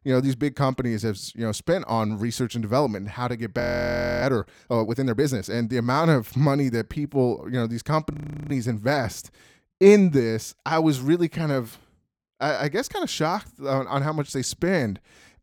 you know, these big companies have, you know, spent on research and development and how to get better uh, within their business and the amount of money that people, you know, these companies invest in this, I was really kind of... I guess kind of shocked on, on how much they spend